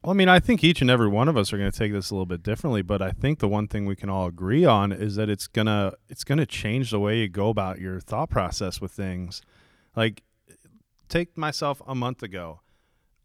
well, I mean, I think each and every one of us are going to take this a little bit differently, but I think the one thing we can all agree on is that it's gonna it's gonna change the way you go about your thought process with things. Like, take myself a month ago,